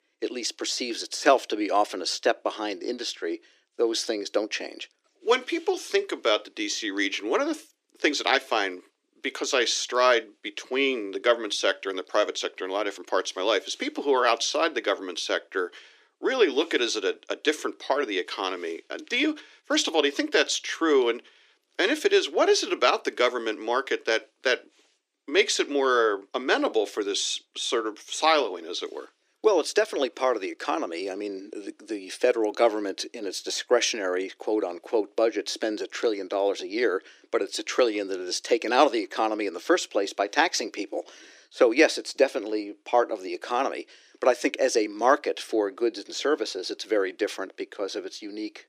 at least perceives itself to be often a step behind the industry those things don't change when people think about the dc region one of the th- things that i find because i stride between the government sector and the private sector in a lot of different parts of my life is people who are outside the government sector really look at is it as a different part of the economy do you first of all do you think that's true and and if it is what is it about the government market that that makes it more amenable for this sort of siloing as it were well, it's definitely part of the economy. I mean, the, the federal government, in its discretionary quote unquote budget, spends a trillion dollars a year, but it's a trillion that it has taken out of the economy in the first place by taxing people. Mm-hmm. So, yes, it's definitely part of the economy. But I think as a market for goods and services, it's very different because of its unique